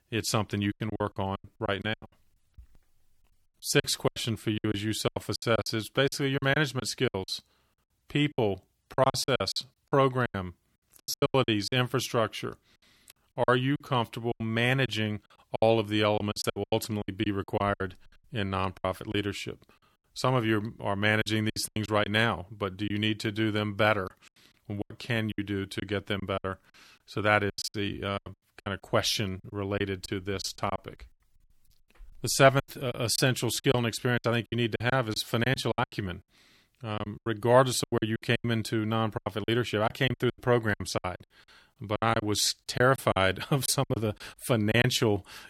it's something you can work on right now. Sixth question for you as you self assess is basically your management skills, people, process, program. Facilities, infrastructure. Are you comfortable managing all of the elements that will ultimately be required in nonprofit leadership? Some of you are managing these things right now, but do you need to do them better? What can you do to get them better? So, that is the uh, kind of question related to this topic. The seventh uh, essential skill and experience I think you need to have is financial acumen. Um, regardless of where you came into nonprofit leadership, I came through the program side, but I was terrified of some of the financial